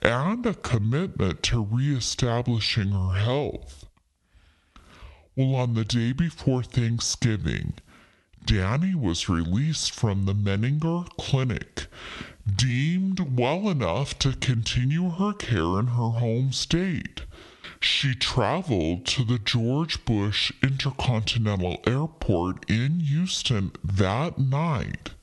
and a commitment to reestablishing her health. Well, on the day before Thanksgiving, Danny was released from the Menninger Clinic, deemed well enough to continue her care in her home state. She traveled to the George Bush Intercontinental Airport in Houston that night.